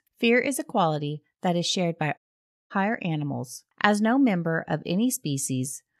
Fear is a quality that is shared by higher animals, as no member of any species